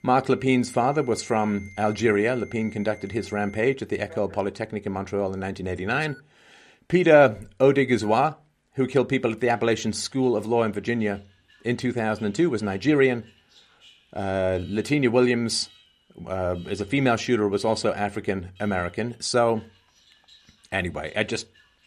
mark lapine's father was from algeria lapine conducted his rampage at the ecole polytechnique in montreal in 1989 peter o'digizoy who killed people at the Appalachian School of Law in Virginia in 2002 was Nigerian. Uh, Latina Williams, as uh, a female shooter, was also African American. So, anyway, uh, just